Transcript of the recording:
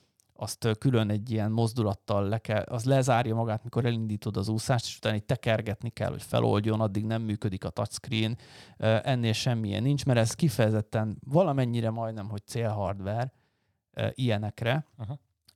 azt külön egy ilyen mozdulattal le kell, az lezárja magát, mikor elindítod az úszást, és utána egy tekergetni kell, hogy feloldjon, addig nem működik a touchscreen, ennél semmilyen nincs, mert ez kifejezetten valamennyire majdnem, hogy célhardver ilyenekre, Aha.